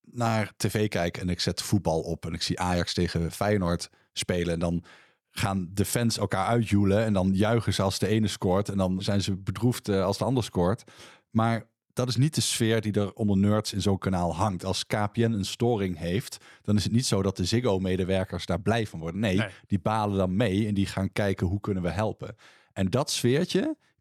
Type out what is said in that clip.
naar tv kijk... en ik zet voetbal op... en ik zie Ajax tegen Feyenoord spelen... en dan gaan de fans elkaar uitjoelen... en dan juichen ze als de ene scoort... en dan zijn ze bedroefd als de ander scoort. Maar... Dat is niet de sfeer die er onder nerds in zo'n kanaal hangt. Als KPN een storing heeft, dan is het niet zo dat de Ziggo-medewerkers daar blij van worden. Nee, nee. die balen dan mee en die gaan kijken hoe kunnen we helpen. En dat sfeertje